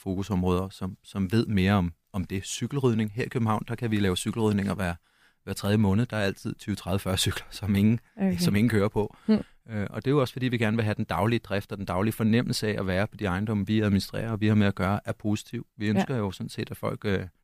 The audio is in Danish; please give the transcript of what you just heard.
fokusområder, som, som ved mere om, om det. Cykelrydning. Her i København, der kan vi lave cykelrydning og være hver tredje måned, der er altid 20-30-40 cykler, som ingen okay. som ingen kører på. Mm. Øh, og det er jo også, fordi vi gerne vil have den daglige drift, og den daglige fornemmelse af at være på de ejendomme, vi administrerer, og vi har med at gøre, er positiv. Vi ønsker ja. jo sådan set, at folk